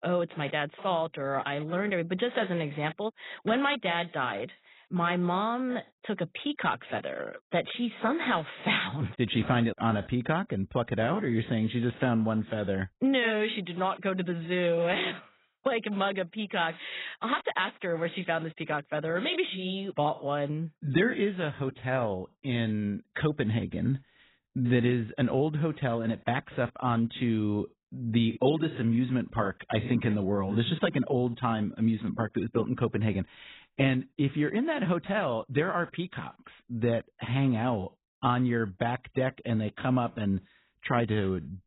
oh, it's my dad's fault, or I learned everything. But just as an example, when my dad died, my mom took a peacock feather that she somehow found. Did she find it on a peacock and pluck it out, or you're saying she just found one feather? No, she did not go to the zoo, and, like mug a peacock. I'll have to ask her where she found this peacock feather, or maybe she bought one. There is a hotel in Copenhagen. That is an old hotel and it backs up onto the oldest amusement park, I think, in the world. It's just like an old time amusement park that was built in Copenhagen. And if you're in that hotel, there are peacocks that hang out on your back deck and they come up and try to